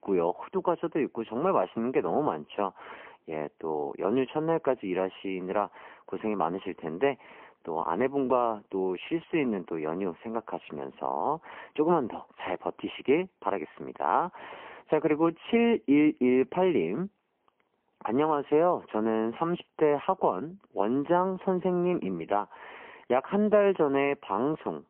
호두과자도 있고. 정말 맛있는 게 너무 많죠. 예, 또 연휴 첫날까지 일하시느라 고생이 많으실 텐데 또 아내분과 또쉴수 있는 또 연휴 생각하시면서 조금만 더잘 버티시길 바라겠습니다. 자, 그리고 7118님. 안녕하세요. 저는 30대 학원 원장 선생님입니다. 약한달 전에 방송